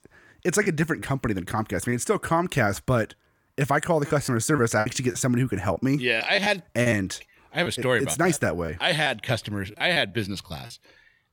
it's like a different company than Comcast. I mean, it's still Comcast, but if i call the customer to service i actually get somebody who can help me yeah i had and i have a story it, it's about it's nice that. that way i had customers i had business class